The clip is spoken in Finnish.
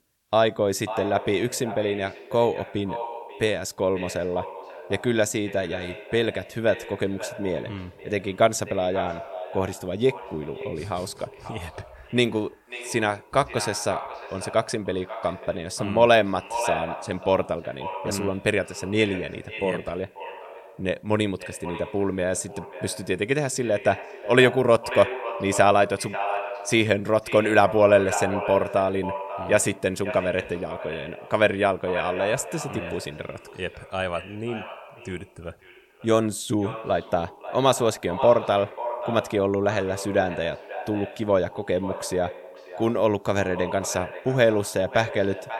aikoi sitten läpi yksin pelin ja co-opin ps 3 Ja kyllä siitä jäi pelkät hyvät kokemukset mieleen. Mm. Etenkin kanssapelaajaan kohdistuva jekkuilu oli hauska. Jep. niin siinä kakkosessa on se kaksin jossa mm. molemmat saan sen portalkanin Ja mm. sulla on periaatteessa neljä niitä portaalia. Yep. Ne monimutkasti niitä pulmia. Ja sitten pystyi tietenkin tehdä silleen, että oli joku rotko, niin sä laitoit siihen rotkon yläpuolelle sen portaalin mm. ja sitten sun jalkojen, kaverin jalkojen alle, ja sitten se tippuu mm. sinne rotkoon. Jep, aivan niin tyydyttävä. Jonsu laittaa oma on portal. Kummatkin on ollut lähellä sydäntä ja tullut kivoja kokemuksia. Kun ollut kavereiden kanssa puhelussa ja pähkäilyt,